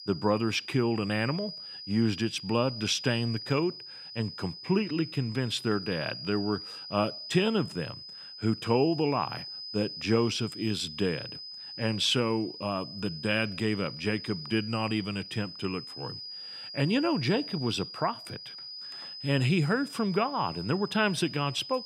The brothers killed an animal, used its blood to stain the coat, and completely convinced their dad. There were uh, 10 of them who told the lie that Joseph is dead. And so uh, the dad gave up. Jacob did not even attempt to look for him and you know jacob was a prophet and he heard from god and there were times that god